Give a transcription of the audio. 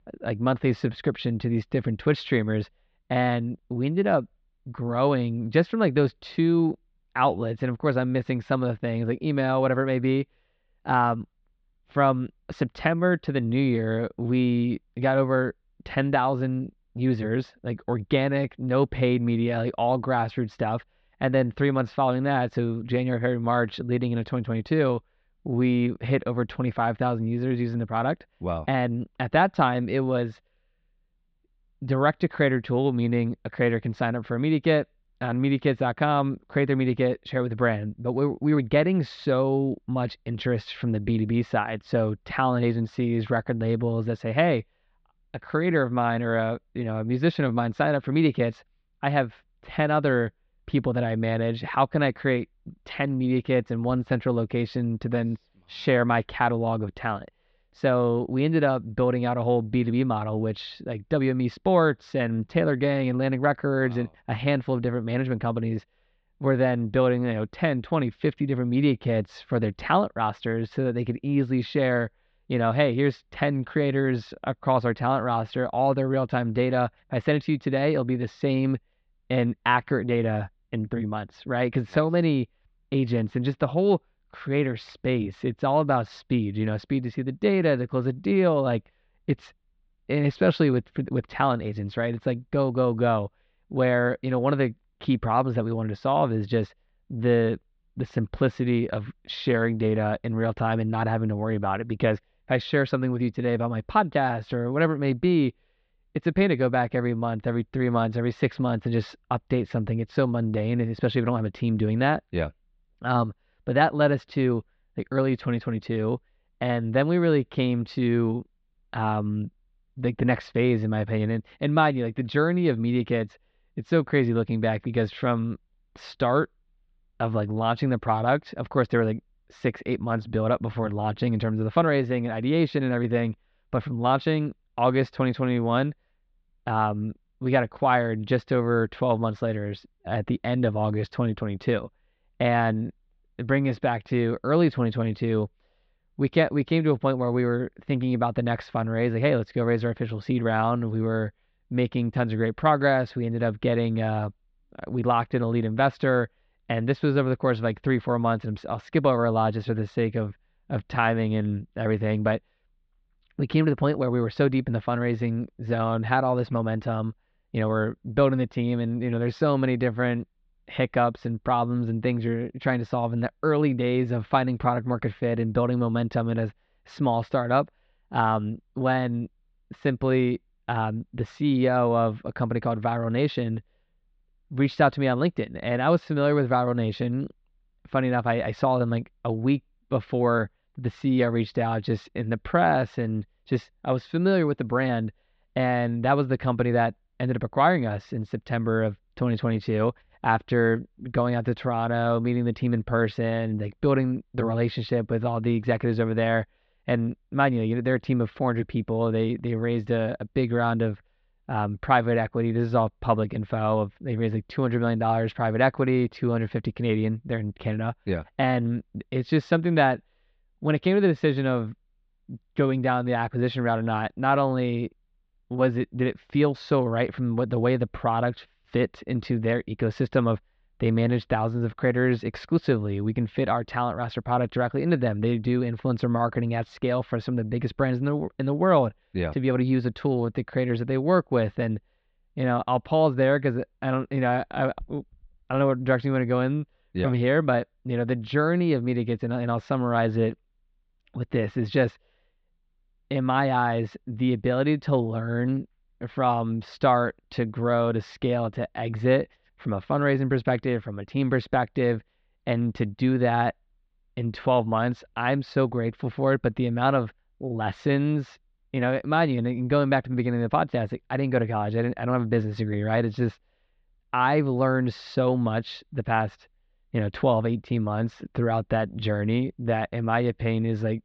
like monthly subscription to these different twitch streamers and we ended up growing just from like those two outlets and of course i'm missing some of the things like email whatever it may be Um, from September to the New Year, we got over ten thousand users, like organic, no paid media, like all grassroots stuff. And then three months following that, so January, February, March, leading into twenty twenty two, we hit over twenty five thousand users using the product. Wow! And at that time, it was direct to creator tool, meaning a creator can sign up for a media kit. On MediaKits.com, create their Media Kit, share it with the brand. But we were getting so much interest from the B2B side. So talent agencies, record labels that say, Hey, a creator of mine or a you know, a musician of mine sign up for MediaKits. I have ten other people that I manage. How can I create 10 Media Kits in one central location to then share my catalog of talent? so we ended up building out a whole b2b model which like wme sports and taylor gang and landing records oh. and a handful of different management companies were then building you know 10 20 50 different media kits for their talent rosters so that they could easily share you know hey here's 10 creators across our talent roster all their real-time data if i send it to you today it'll be the same and accurate data in three months right because so many agents and just the whole Creator space—it's all about speed, you know, speed to see the data, to close a deal. Like, it's and especially with with talent agents, right? It's like go, go, go. Where you know one of the key problems that we wanted to solve is just the the simplicity of sharing data in real time and not having to worry about it. Because if I share something with you today about my podcast or whatever it may be, it's a pain to go back every month, every three months, every six months and just update something. It's so mundane, especially if we don't have a team doing that. Yeah. Um. But that led us to like early 2022. And then we really came to like um, the, the next phase, in my opinion. And, and mind you, like the journey of Media Kids, it's so crazy looking back because from start of like launching the product, of course, there were like six, eight months build up before launching in terms of the fundraising and ideation and everything. But from launching August 2021, um, we got acquired just over 12 months later at the end of August 2022. And- Bring us back to early 2022, we, get, we came to a point where we were thinking about the next fundraiser. Like, hey, let's go raise our official seed round. We were making tons of great progress. We ended up getting, uh, we locked in a lead investor. And this was over the course of like three, four months. And I'll skip over a lot just for the sake of, of timing and everything. But we came to the point where we were so deep in the fundraising zone, had all this momentum. You know, we're building the team, and, you know, there's so many different. Hiccups and problems, and things you're trying to solve in the early days of finding product market fit and building momentum in a small startup. Um, when simply um, the CEO of a company called Viral Nation reached out to me on LinkedIn, and I was familiar with Viral Nation. Funny enough, I, I saw them like a week before the CEO reached out, just in the press, and just I was familiar with the brand. And that was the company that ended up acquiring us in September of 2022. After going out to Toronto, meeting the team in person, like building the relationship with all the executives over there, and mind you, you know, they're a team of four hundred people, they they raised a, a big round of um, private equity. This is all public info. Of they raised like two hundred million dollars private equity, two hundred fifty Canadian, they're in Canada. Yeah. and it's just something that when it came to the decision of going down the acquisition route or not, not only was it did it feel so right from what, the way the product. Fit into their ecosystem of they manage thousands of creators exclusively. We can fit our talent roster product directly into them. They do influencer marketing at scale for some of the biggest brands in the, in the world. Yeah. to be able to use a tool with the creators that they work with, and you know, I'll pause there because I don't, you know, I I don't know what direction you want to go in yeah. from here, but you know, the journey of to gets, in, and I'll summarize it with this: is just in my eyes, the ability to learn. From start to grow to scale to exit from a fundraising perspective, from a team perspective, and to do that in 12 months, I'm so grateful for it. But the amount of lessons, you know, mind you, and going back to the beginning of the podcast, like, I didn't go to college. I didn't, I don't have a business degree, right? It's just I've learned so much the past, you know, 12, 18 months throughout that journey. That, in my opinion, is